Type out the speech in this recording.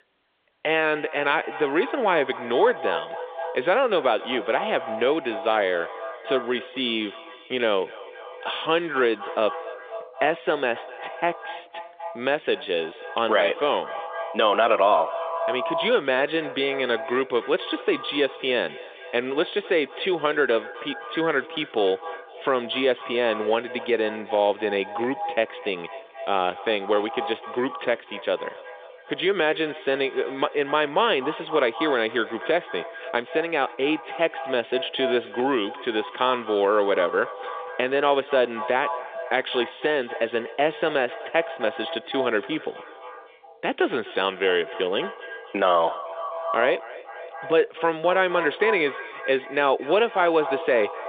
And and I the reason why I've ignored them is I don't know about you, but I have no desire to receive you know hundreds of sms text messages on right. my phone no not at all i mean could you imagine being in a group of let's just say gspn and let's just say 200 of pe- 200 people from gspn wanted to get involved in a group texting uh, thing where we could just group text each other could you imagine sending in my mind this is what i hear when i hear group texting i'm sending out a text message to this group to this convo or whatever and then all of a sudden that actually sends as an SMS text message to 200 people. That doesn't sound very appealing. No. All right. But from what I'm understanding is, is now what if I was to say,